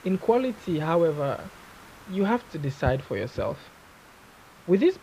In quality, however, you have to decide for yourself. With these